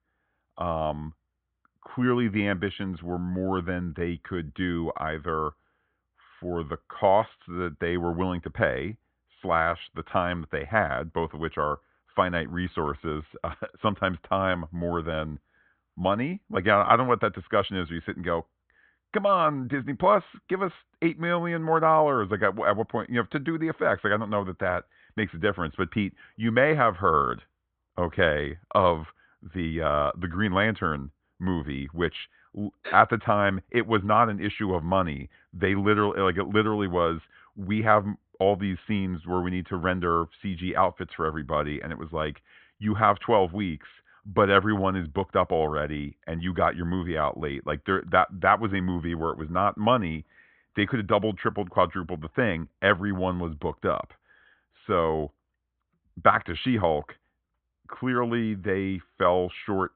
Um, clearly, the ambitions were more than they could do, either for the costs that they were willing to pay slash the time that they had both of which are finite resources uh, sometimes time more than money like you know, I don't know what that discussion is where you sit and go come on Disney plus give us eight million more dollars like at, at what point you have know, to do the effects like I don't know that that makes a difference but Pete you may have heard okay of the uh the Green Lantern movie which at the time it was not an issue of money they literally like it literally was we have all these scenes where we need to render CG outfits for everybody and it was like you have 12 weeks but everyone is booked up already and you got your movie out late like there that that was a movie where it was not money they could have doubled tripled quadrupled the thing everyone was booked up so back to She-Hulk clearly they fell short